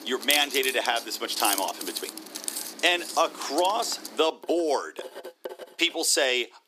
you're mandated to have this much time off in between? And across the board, people say,